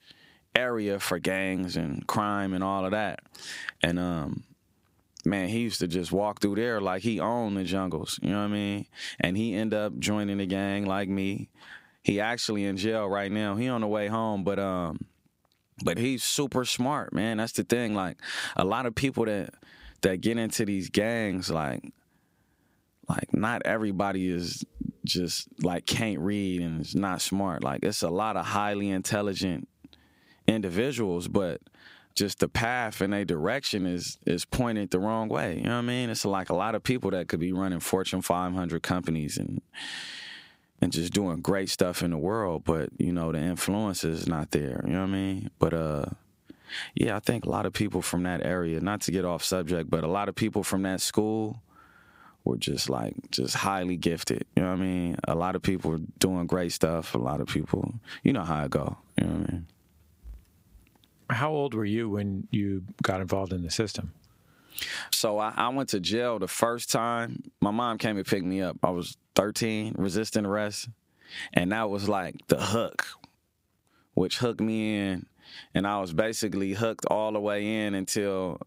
area for gangs and crime and all of that, and um, man, he used to just walk through there like he owned the jungles, you know what I mean, and he ended up joining a gang like me. He actually in jail right now. He on the way home. But um but he's super smart, man. That's the thing. Like a lot of people that that get into these gangs, like, like not everybody is just like can't read and is not smart. Like it's a lot of highly intelligent individuals, but just the path and their direction is is pointed the wrong way. You know what I mean? It's like a lot of people that could be running Fortune five hundred companies and and just doing great stuff in the world, but you know the influence is not there. You know what I mean? But uh, yeah, I think a lot of people from that area—not to get off subject—but a lot of people from that school were just like just highly gifted. You know what I mean? A lot of people were doing great stuff. A lot of people, you know how it go. You know what I mean? How old were you when you got involved in the system? So I, I went to jail the first time. My mom came and picked me up. I was. Thirteen resisting arrest, and that was like the hook, which hooked me in, and I was basically hooked all the way in until